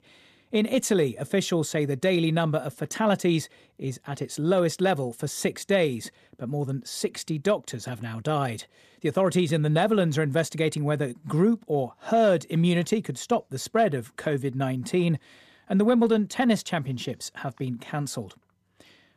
In Italy, officials say the daily number of fatalities is at its lowest level for six days, but more than 60 doctors have now died. The authorities in the Netherlands are investigating whether group or herd immunity could stop the spread of COVID 19, and the Wimbledon Tennis Championships have been cancelled.